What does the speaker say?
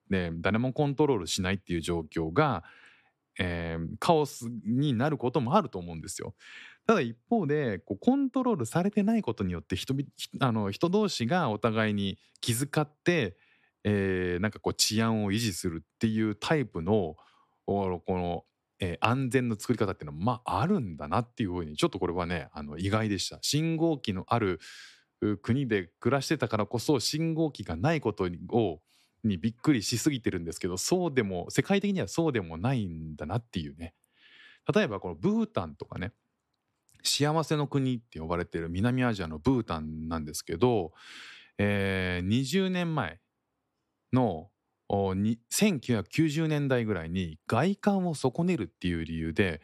て誰もコントロールしないっていう状況が、えー、カオスになることもあると思うんですよ。ただ一方でこうコントロールされてないことによって人,あの人同士がお互いに気遣って、えー、なんかこう治安を維持するっていうタイプの,のこの。えー、安全の作り方っていうのは、まあ、あるんだなっていうふうにちょっとこれはねあの意外でした。信号機のある国で暮らしてたからこそ信号機がないことにをにびっくりしすぎてるんですけどそうでも世界的にはそうでもないんだなっていうね。例えばこのブータンとかね幸せの国って呼ばれている南アジアのブータンなんですけど、えー、20年前の。1990年代ぐらいに外観を損ねるっていう理由で